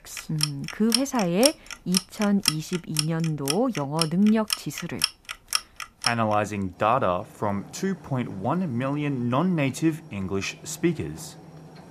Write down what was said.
음, 그 회사의 2022년도 영어 능력 지수를 analyzing data from 2.1 million non-native English speakers.